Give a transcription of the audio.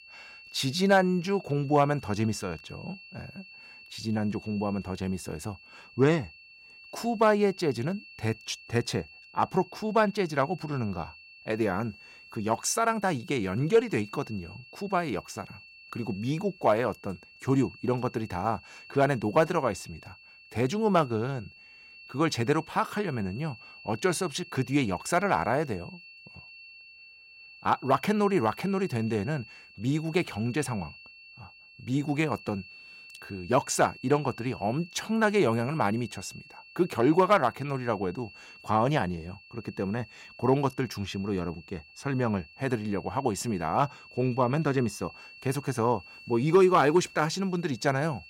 지지난주 공부하면 더 재밌어였죠. 지지난주 공부하면 더 재밌어해서 왜 쿠바의 재즈는 대, 대체 앞으로 쿠반재즈라고 부르는가에 대한 그 역사랑 다 이게 연결이 돼 있거든요. 쿠바의 역사랑 그리고 미국과의 어떤 교류 이런 것들이 다그 안에 녹아들어가 있습니다. 대중음악은 그걸 제대로 파악하려면요 어쩔 수 없이 그 뒤에 역사를 알아야 돼요 라켓놀이 아, 라켓놀이 된 데에는 미국의 경제 상황 미국의 어떤 그 역사 이런 것들이 엄청나게 영향을 많이 미쳤습니다 그 결과가 라켓놀이라고 해도 과언이 아니에요 그렇기 때문에 그런 것들 중심으로 여러분께 설명을 해드리려고 하고 있습니다 공부하면 더 재밌어 계속해서 뭐 이거 이거 알고 싶다 하시는 분들 있잖아요